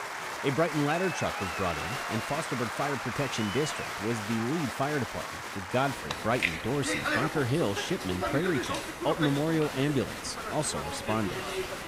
A Brighton Ladder truck was brought in, and Fosterburg Fire Protection District was the lead fire department, with Godfrey, Brighton, Dorsey, Bunker Hill, Shipman, Prairie Town, Alt Memorial Ambulance also responding.